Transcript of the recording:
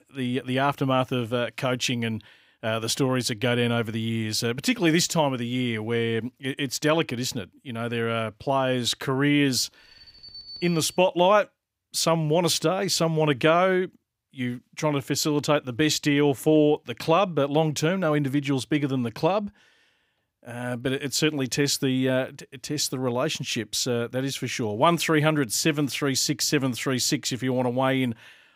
the the aftermath of uh, coaching and uh, the stories that go down over the years, uh, particularly this time of the year where it's delicate, isn't it? You know there are players' careers in the spotlight. Some want to stay, some want to go. You're trying to facilitate the best deal for the club, but long term, no individuals bigger than the club. Uh, but it, it certainly tests the uh, t- it tests the relationships, uh, that is for sure. 1300 736 736 if you want to weigh in